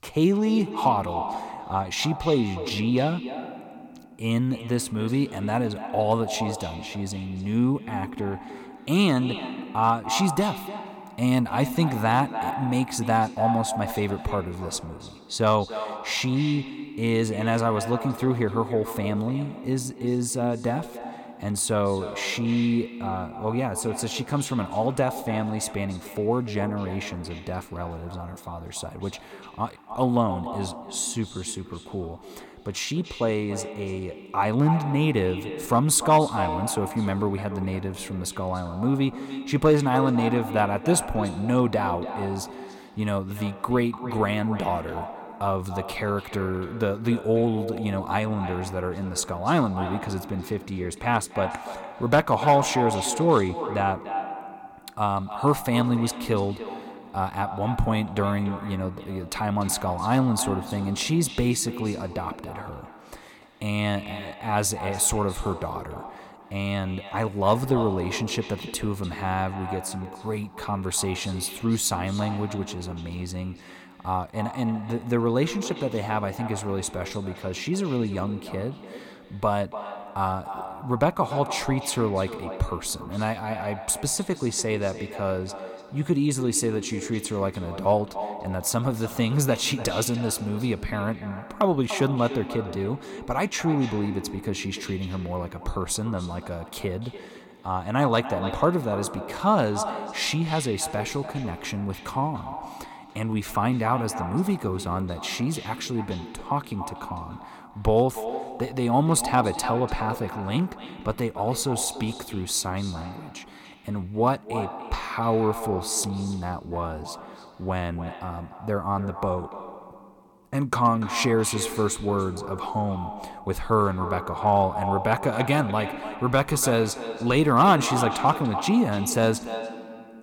Kaylee Hoddle. Uh, she plays Gia in this movie, and that is all that she's done. She is a new actor, and uh, she's deaf, and I think that it makes that almost my favorite part of this movie. So she is, and as I was looking through here, her whole family is is uh, deaf and so she oh uh, well, yeah so it says she comes from an all-deaf family spanning four generations of deaf relatives on her father's side which uh, alone is super super cool but she plays a island native from skull island so if you remember we had the natives from the skull island movie she plays an island native that at this point no doubt is you know the great-granddaughter of the character the the old you know islanders that are in the Skull Island movie because it's been 50 years past but Rebecca Hall shares a story that um, her family was killed uh, at one point during you know the time on Skull Island sort of thing and she's basically adopted her and as a sort of her daughter and I love the relationship that the two of them have we get some great conversations through sign language which is amazing uh, and and the, the relationship that they have, I think, is really special because she's a really young kid, but uh, Rebecca Hall treats her like a person. And I, I, I specifically say that because you could easily say that she treats her like an adult and that some of the things that she does in this movie, a parent probably shouldn't let their kid do. But I truly believe it's because she's treating her more like a person than like a kid. Uh, and I like that. And part of that is because she has a special connection with Kong. And we find out as the movie goes on that she's actually been talking to Kong. Both, they, they almost have a telepathic link, but they also speak through sign language. And what a powerful scene that was when um, they're on the boat and Kong shares his first words of home with her and Rebecca Hall. And Rebecca, again, like Rebecca says later on, she's like talking with Gia and says,